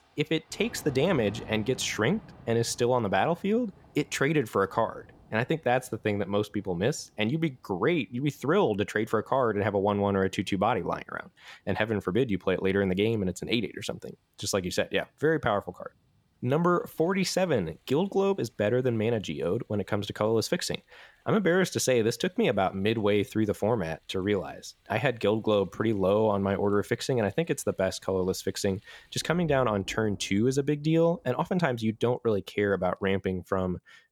if it takes the damage and gets shrinked and is still on the battlefield it traded for a card and i think that's the thing that most people miss and you'd be great you'd be thrilled to trade for a card and have a 1-1 or a 2-2 body lying around and heaven forbid you play it later in the game and it's an 8-8 or something just like you said yeah very powerful card number 47 guild globe is better than mana geode when it comes to colorless fixing i'm embarrassed to say this took me about midway through the format to realize i had guild globe pretty low on my order of fixing and i think it's the best colorless fixing just coming down on turn two is a big deal and oftentimes you don't really care about ramping from